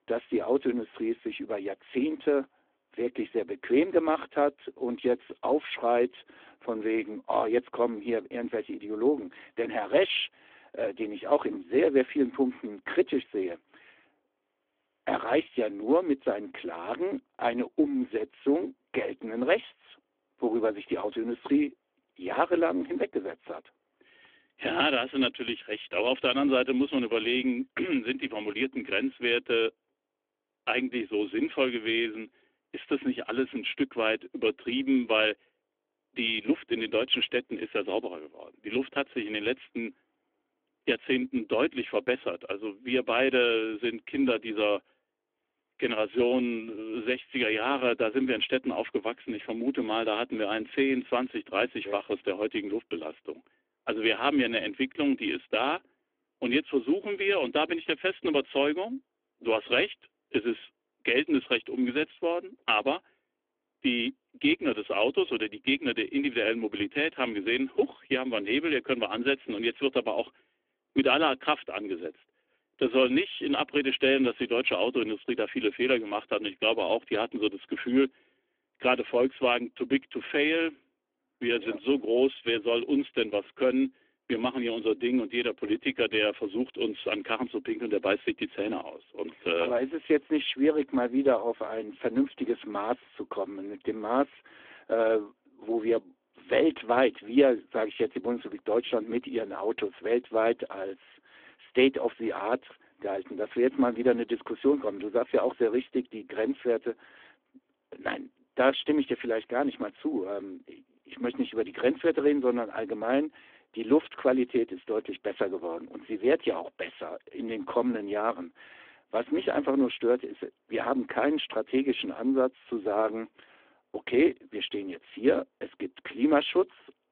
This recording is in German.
dass die Autoindustrie es sich über Jahrzehnte wirklich sehr bequem gemacht hat und jetzt aufschreit von wegen, oh, jetzt kommen hier irgendwelche Ideologen. Denn Herr Resch, äh, den ich auch in sehr, sehr vielen Punkten kritisch sehe, erreicht ja nur mit seinen Klagen eine Umsetzung geltenden Rechts, worüber sich die Autoindustrie jahrelang hinweggesetzt hat. Ja, da hast du natürlich recht. Aber auf der anderen Seite muss man überlegen, sind die formulierten Grenzwerte, eigentlich so sinnvoll gewesen. Ist das nicht alles ein Stück weit übertrieben? Weil die Luft in den deutschen Städten ist ja sauberer geworden. Die Luft hat sich in den letzten Jahrzehnten deutlich verbessert. Also, wir beide sind Kinder dieser Generation 60er Jahre. Da sind wir in Städten aufgewachsen. Ich vermute mal, da hatten wir ein 10, 20, 30-faches ja. der heutigen Luftbelastung. Also, wir haben ja eine Entwicklung, die ist da. Und jetzt versuchen wir, und da bin ich der festen Überzeugung, du hast recht. Es ist geltendes Recht umgesetzt worden, aber die Gegner des Autos oder die Gegner der individuellen Mobilität haben gesehen: Huch, hier haben wir einen Hebel, hier können wir ansetzen. Und jetzt wird aber auch mit aller Kraft angesetzt. Das soll nicht in Abrede stellen, dass die deutsche Autoindustrie da viele Fehler gemacht hat. Und ich glaube auch, die hatten so das Gefühl: gerade Volkswagen, too big to fail. Wir ja. sind so groß, wer soll uns denn was können? Wir machen hier unser Ding und jeder Politiker, der versucht, uns an Karren zu pinkeln, der beißt sich die Zähne aus. Und, äh Aber ist es jetzt nicht schwierig, mal wieder auf ein vernünftiges Maß zu kommen? Mit dem Maß, äh, wo wir weltweit, wir sage ich jetzt die Bundesrepublik Deutschland mit ihren Autos weltweit als State of the Art galten, dass wir jetzt mal wieder eine Diskussion kommen. Du sagst ja auch sehr richtig, die Grenzwerte. Nein. Da stimme ich dir vielleicht gar nicht mal zu. Ich möchte nicht über die Grenzwerte reden, sondern allgemein, die Luftqualität ist deutlich besser geworden und sie wird ja auch besser in den kommenden Jahren. Was mich einfach nur stört, ist, wir haben keinen strategischen Ansatz zu sagen, okay, wir stehen jetzt hier, es gibt Klimaschutz,